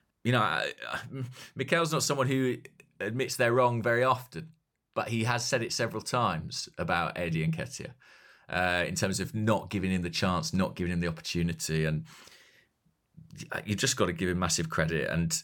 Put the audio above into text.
You know, Mikel's not someone who admits they're wrong very often, but he has said it several times about Eddie and Ketia uh, in terms of not giving him the chance, not giving him the opportunity. And you've just got to give him massive credit. And...